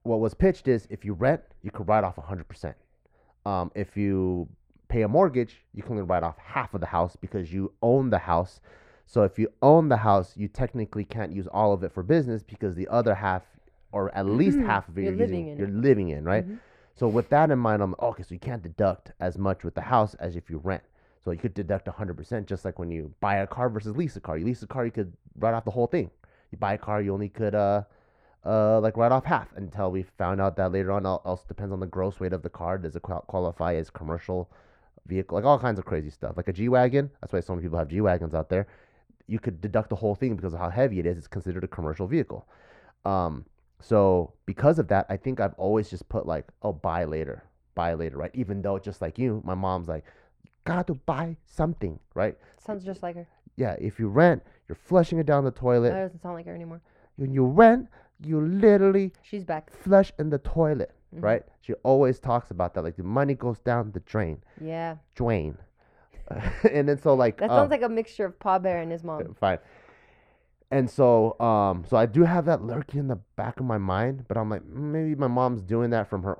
what was pitched is if you rent, you can write off 100 um, percent. If you pay a mortgage, you can write off half of the house because you own the house. So if you own the house, you technically can't use all of it for business because the other half or at mm-hmm. least half of it you're, you're, living, using, in. you're living in. Right. Mm-hmm. So with that in mind, I'm like, okay. So you can't deduct as much with the house as if you rent. So you could deduct 100%, just like when you buy a car versus lease a car. You lease a car, you could write off the whole thing. You buy a car, you only could uh, uh like write off half. Until we found out that later on, also depends on the gross weight of the car. Does it qualify as commercial vehicle? Like all kinds of crazy stuff. Like a G wagon. That's why so many people have G wagons out there. You could deduct the whole thing because of how heavy it is. It's considered a commercial vehicle. Um, so because of that, I think I've always just put like, oh, buy later, buy later, right? Even though just like you, my mom's like, gotta buy something, right? Sounds if, just like her. Yeah, if you rent, you're flushing it down the toilet. It doesn't sound like her anymore. When you rent, you literally she's back flush in the toilet, mm-hmm. right? She always talks about that, like the money goes down the drain, yeah, drain, and then so like that sounds uh, like a mixture of Paw Bear and his mom. Fine. And so, um, so I do have that lurking in the back of my mind, but I'm like, maybe my mom's doing that from her